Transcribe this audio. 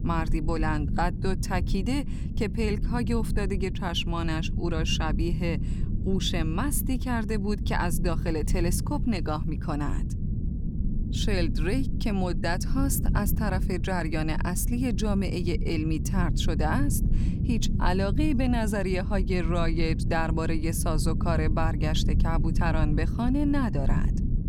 مردی بلند قد و تکیده که پلک های افتاده چشمانش او را شبیه قوش مستی کرده بود که از داخل تلسکوپ نگاه می کند. شلدریک که مدت هاست از طرف جریان اصلی جامعه علمی ترد شده است، هیچ علاقه به نظریه های رایج درباره سازوکار برگشت کبوتران به خانه ندارد.